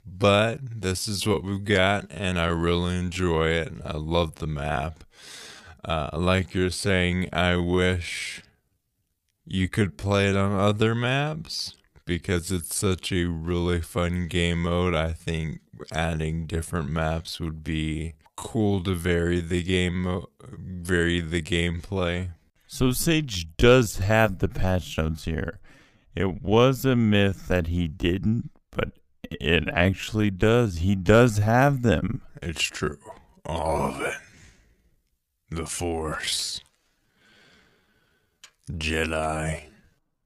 but this is what we've got and I really enjoy it. I love the map. Uh, like you're saying I wish you could play it on other maps because it's such a really fun game mode. I think adding different maps would be cool to vary the game mo- vary the gameplay. So Sage does have the patch notes here. It was a myth that he didn't, but it actually does. He does have them. It's true, all of it. The Force. Jedi.